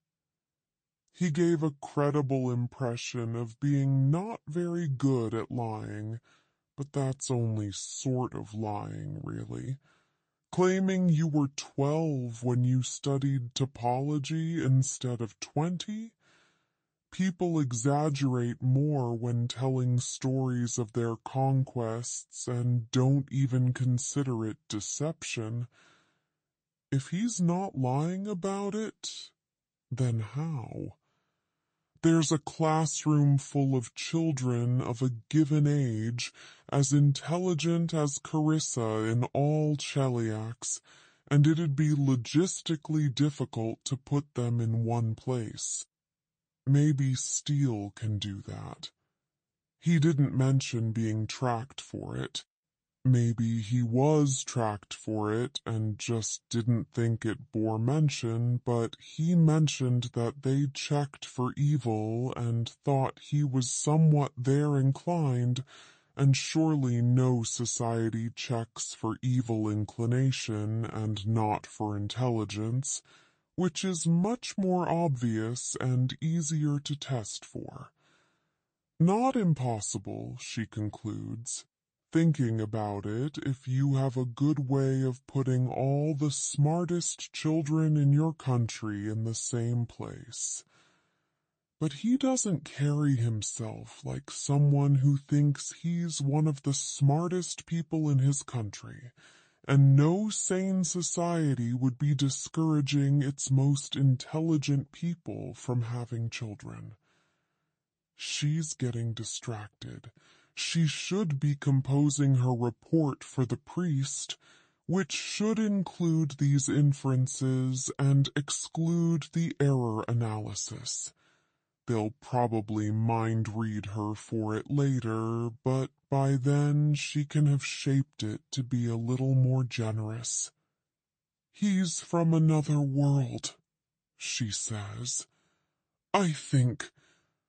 He gave a credible impression of being not very good at lying, but that's only sort of lying, really. Claiming you were twelve when you studied topology instead of twenty? People exaggerate more when telling stories of their conquests and don't even consider it deception. If he's not lying about it, then how? There's a classroom full of children of a given age, as intelligent as Carissa in all Cheliacs, and it'd be logistically difficult to put them in one place. Maybe Steele can do that. He didn't mention being tracked for it. Maybe he was tracked for it and just didn't think it bore mention. But he mentioned that they checked for evil and thought he was somewhat there inclined. And surely no society checks for evil inclination and not for intelligence. Which is much more obvious and easier to test for. Not impossible, she concludes, thinking about it, if you have a good way of putting all the smartest children in your country in the same place. But he doesn't carry himself like someone who thinks he's one of the smartest people in his country, and no sane society would be discouraging its most intelligent people from having children she's getting distracted she should be composing her report for the priest which should include these inferences and exclude the error analysis they'll probably mind read her for it later but by then she can have shaped it to be a little more generous. he's from another world she says i think